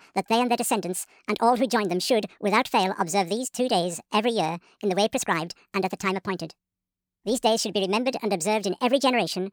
that they and their descendants, and all who joined them, should, without fail, observe these two days every year in the way prescribed and at the time appointed. These days should be remembered and observed in every generation,